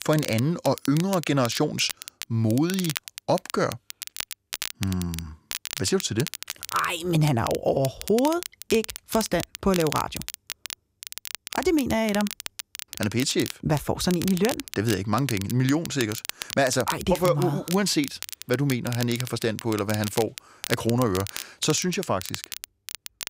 for en anden og yngre generations modige opgør? Hmm. Hvad siger du til det? Ej, men han er jo overhovedet ikke forstand på at lave radio. Og det mener jeg, Adam. Han er chef. Hvad får sådan en i løn? Det ved jeg ikke. Mange penge. En million sikkert. Men altså, Ej, det er for hør, u- uanset hvad du mener, han ikke har forstand på, eller hvad han får af kroner og øre, så synes jeg faktisk,